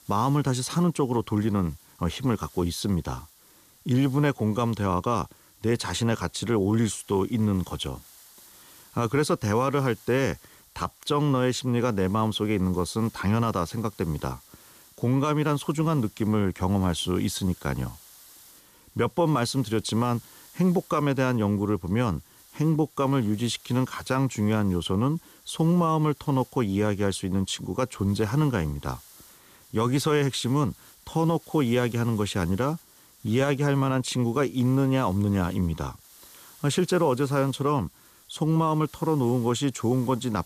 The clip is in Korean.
마음을 다시 사는 쪽으로 돌리는 힘을 갖고 있습니다. 일분의 공감 대화가 내 자신의 가치를 올릴 수도 있는 거죠. 그래서 대화를 할때 답정 너의 심리가 내 마음 속에 있는 것은 당연하다 생각됩니다. 공감이란 소중한 느낌을 경험할 수 있으니까요. 몇번 말씀드렸지만 행복감에 대한 연구를 보면 행복감을 유지시키는 가장 중요한 요소는 속마음을 터놓고 이야기할 수 있는 친구가 존재하는가입니다. 여기서의 핵심은 터놓고 이야기하는 것이 아니라 이야기할 만한 친구가 있느냐 없느냐입니다. 실제로 어제 사연처럼 속마음을 털어놓은 것이 좋은 건지